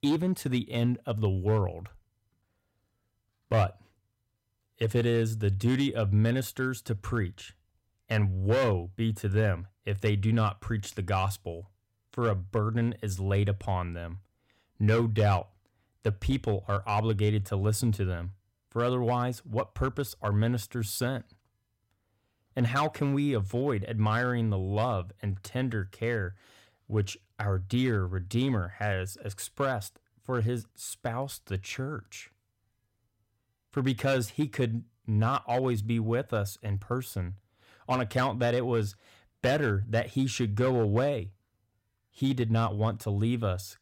even to the end of the world. But if it is the duty of ministers to preach, and woe be to them if they do not preach the gospel, for a burden is laid upon them, no doubt the people are obligated to listen to them, for otherwise, what purpose are ministers sent? And how can we avoid admiring the love and tender care which our dear Redeemer has expressed for his spouse, the church? For because he could not always be with us in person, on account that it was better that he should go away, he did not want to leave us